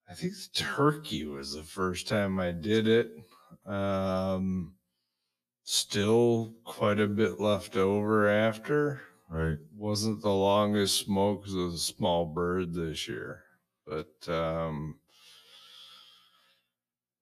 i think the turkey was the first time i did it um still quite a bit left over after Right. wasn't the longest smoke it was a small bird this year but um